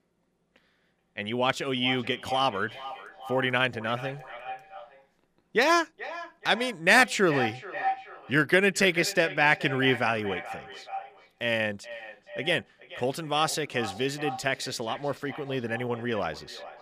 and you watch OU get clobbered 49 to nothing. yeah. I mean, naturally, you're going to take a step back and reevaluate things. And again, Colton Vosick has visited Texas a lot more frequently than anyone realizes.